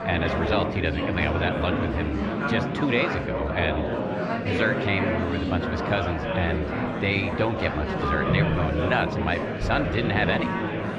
and as a result he doesn't I mean I was at lunch with him just two days ago and dessert came, we were with a bunch of his cousins and they don't get much dessert and they were going nuts and my son didn't have any.